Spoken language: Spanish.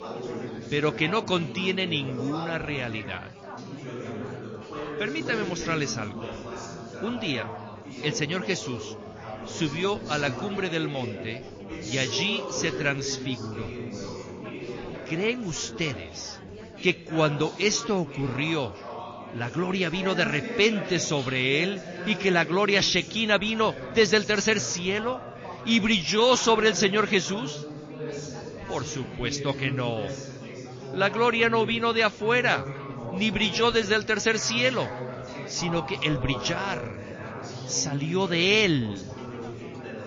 pero que no contiene ninguna realidad. Permítame mostrarles algo. Un día el Señor Jesús subió a la cumbre del monte y allí se transfiguró. ¿Creen ustedes que cuando esto ocurrió, la gloria vino de repente sobre él y que la gloria shequina vino desde el tercer cielo y brilló sobre el señor Jesús. Por supuesto que no. La gloria no vino de afuera ni brilló desde el tercer cielo, sino que el brillar salió de él.